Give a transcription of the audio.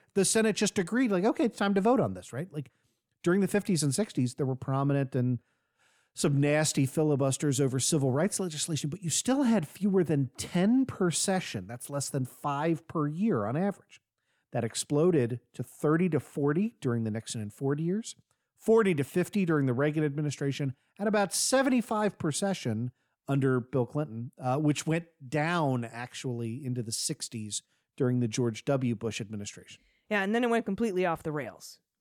the Senate just agreed, like, okay, it's time to vote on this, right? Like during the 50s and 60s, there were prominent and some nasty filibusters over civil rights legislation, but you still had fewer than 10 per session. That's less than five per year on average. That exploded to 30 to 40 during the Nixon and Ford years, 40 to 50 during the Reagan administration, and about 75 per session. Under Bill Clinton, uh, which went down actually into the 60s during the George W. Bush administration. Yeah, and then it went completely off the rails